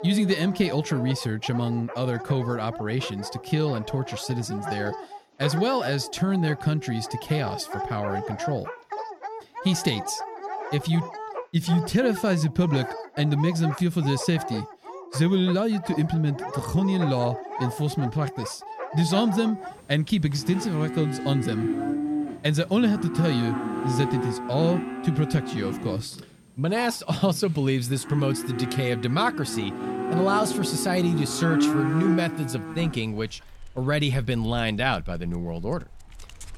using the MK Ultra research, among other covert operations, to kill and torture citizens there, as well as turn their countries to chaos for power and control. He states If you, if you terrify the public and make them feel for their safety, they will allow you to implement draconian law enforcement practice. Disarm them and keep extensive records on them. And they only have to tell you that it is all to protect you, of course. Manass also believes this promotes the decay of democracy and allows for society to search for new methods of thinking, which already have been lined out by the New World Order.